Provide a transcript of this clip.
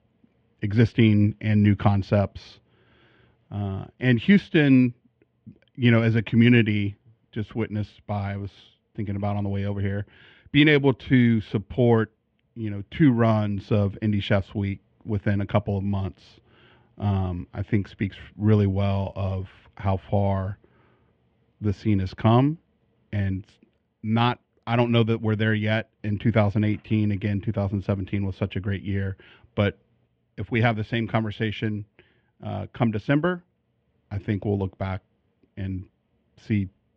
existing and new concepts. Uh, and Houston, you know, as a community, just witnessed by, I was thinking about on the way over here, being able to support, you know, two runs of Indie Chefs Week within a couple of months um, I think speaks really well of how far the scene has come and not, I don't know that we're there yet in 2018 again, 2017 was such a great year, but if we have the same conversation uh, come December, I think we'll look back and see